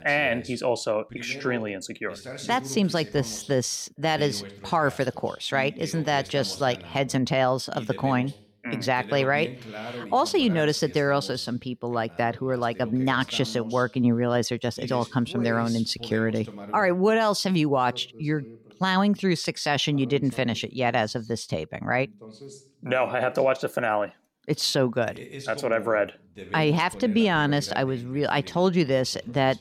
and he's also extremely insecure. That seems like this this that is par for the course, right? Isn't that just like heads and tails of the coin? Mm-hmm. Exactly, right? Also, you notice that there are also some people like that who are like obnoxious at work and you realize they're just it all comes from their own insecurity. All right, what else have you watched? You're ploughing through Succession, you didn't finish it yet as of this taping, right? No, I have to watch the finale. It's so good. That's what I've read. I have to be honest. I was real. I told you this that